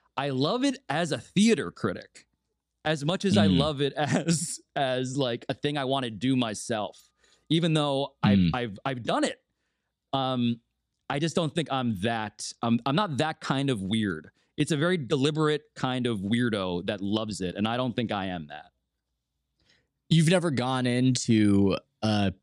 i love it as a theater critic as much as mm. i love it as as like a thing i want to do myself even though i've mm. I've, I've done it um, i just don't think i'm that I'm, I'm not that kind of weird it's a very deliberate kind of weirdo that loves it and i don't think i am that you've never gone into a